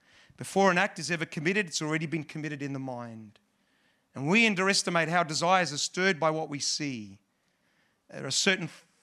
Before an act is ever committed, it's already been committed in the mind. And we underestimate how desires are stirred by what we see. There are certain